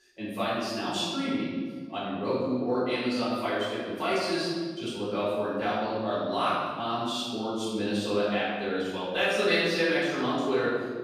and find us now streaming. On your Roku or Amazon Fire Stick devices. Just look out for and download our Locked On Sports Minnesota app there as well. That's the man, Sam Ekstrom, on Twitter,